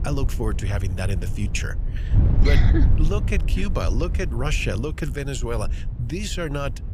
I look forward to having that in the future. But look at Cuba, look at Russia, look at Venezuela. These are not